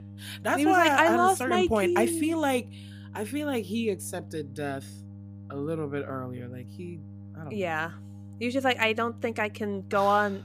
I know. That's why like, I, at I lost a certain my point. Game. I feel like I feel like he accepted death a little bit earlier. Like, he, I don't know. Yeah. He was just like, I don't think I can go on